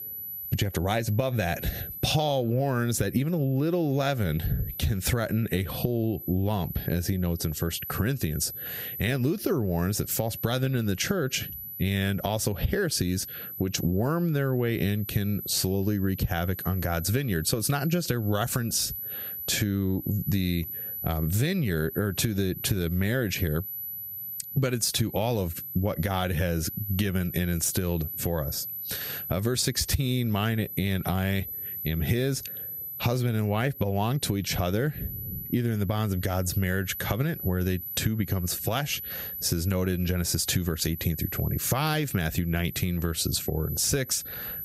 But you have to rise above that. Paul warns that even a little leaven can threaten a whole lump, as he notes in First Corinthians. And Luther warns that false brethren in the church and also heresies, which worm their way in, can slowly wreak havoc on God's vineyard. So it's not just a reference to the uh, vineyard or to the, to the marriage here, but it's to all of what God has given and instilled for us. Uh, verse 16, mine and I am his husband and wife belong to each other, either in the bonds of God's marriage covenant, where they too becomes flesh. This is noted in Genesis two, verse 18 through 25, Matthew 19 verses four and six.